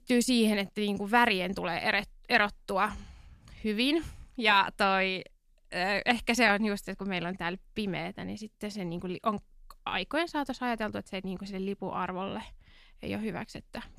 siihen, että värien tulee erottua hyvin. Ja toi ehkä se on just, että kun meillä on täällä pimeätä, niin sitten se niinku on aikojen saatossa ajateltu, että se niinku sille lipuarvolle ei ole hyväksi, että